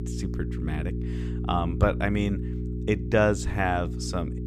super dramatic. Um, but I mean, it does have some